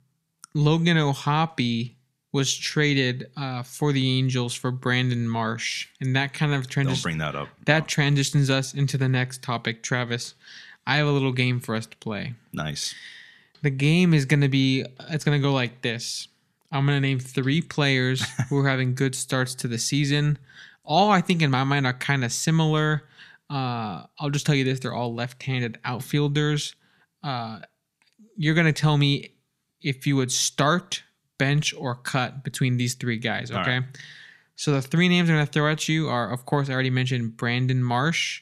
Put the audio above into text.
logan ohappy was traded uh for the angels for brandon marsh and that kind of transition that, up. that yeah. transitions us into the next topic travis i have a little game for us to play nice the game is going to be it's going to go like this I'm going to name three players who are having good starts to the season. All I think in my mind are kind of similar. Uh, I'll just tell you this they're all left handed outfielders. Uh, you're going to tell me if you would start, bench, or cut between these three guys. Okay. Right. So the three names I'm going to throw at you are, of course, I already mentioned Brandon Marsh.